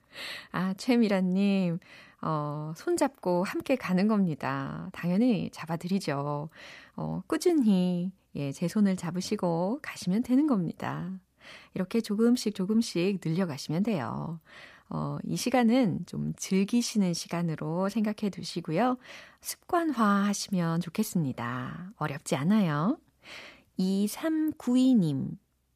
아 채미라님, 어손 잡고 함께 가는 겁니다. 당연히 잡아드리죠. 어, 꾸준히 예제 손을 잡으시고 가시면 되는 겁니다. 이렇게 조금씩 조금씩 늘려가시면 돼요. 어, 이 시간은 좀 즐기시는 시간으로 생각해 두시고요. 습관화하시면 좋겠습니다. 어렵지 않아요. 2392님.